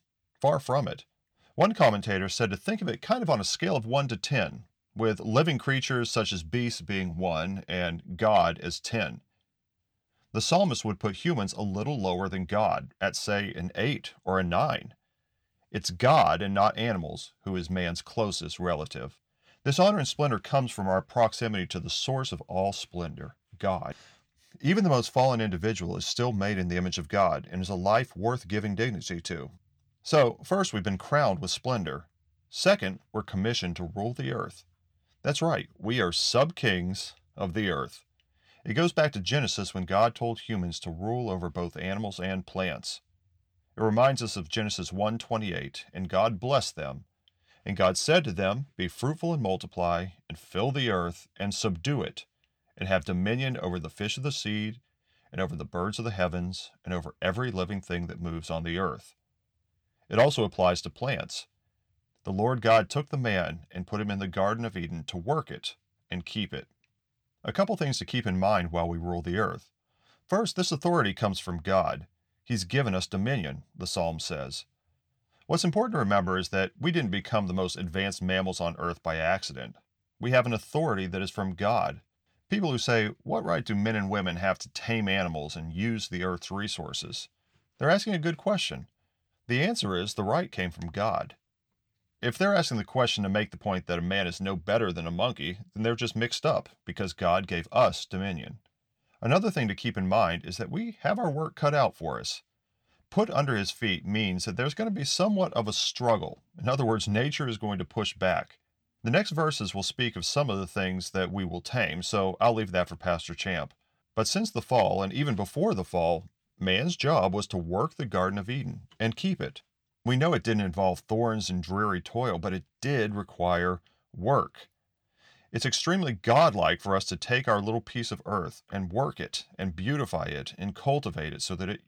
Far from it. One commentator said to think of it kind of on a scale of one to ten, with living creatures such as beasts being one and God as ten. The psalmist would put humans a little lower than God, at, say, an eight or a nine. It's God and not animals who is man's closest relative. This honor and splendor comes from our proximity to the source of all splendor God. Even the most fallen individual is still made in the image of God and is a life worth giving dignity to. So, first, we've been crowned with splendor. Second, we're commissioned to rule the earth. That's right, we are sub kings of the earth. It goes back to Genesis when God told humans to rule over both animals and plants it reminds us of genesis 1:28 and god blessed them and god said to them be fruitful and multiply and fill the earth and subdue it and have dominion over the fish of the seed, and over the birds of the heavens and over every living thing that moves on the earth it also applies to plants the lord god took the man and put him in the garden of eden to work it and keep it a couple things to keep in mind while we rule the earth first this authority comes from god He's given us dominion, the psalm says. What's important to remember is that we didn't become the most advanced mammals on earth by accident. We have an authority that is from God. People who say, What right do men and women have to tame animals and use the earth's resources? they're asking a good question. The answer is the right came from God. If they're asking the question to make the point that a man is no better than a monkey, then they're just mixed up because God gave us dominion. Another thing to keep in mind is that we have our work cut out for us. Put under his feet means that there's going to be somewhat of a struggle. In other words, nature is going to push back. The next verses will speak of some of the things that we will tame, so I'll leave that for Pastor Champ. But since the fall, and even before the fall, man's job was to work the Garden of Eden and keep it. We know it didn't involve thorns and dreary toil, but it did require work. It's extremely godlike for us to take our little piece of earth and work it and beautify it and cultivate it so that it